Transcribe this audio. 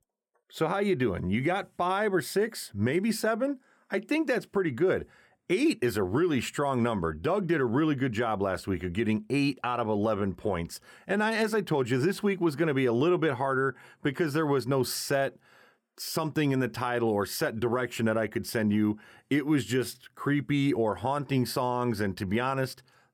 So how you doing? You got five or six? Maybe seven? I think that's pretty good. Eight is a really strong number. Doug did a really good job last week of getting eight out of eleven points. And, I, as I told you, this week was gonna be a little bit harder because there was no set, something in the title or set direction that I could send you. It was just creepy or haunting songs, and to be honest,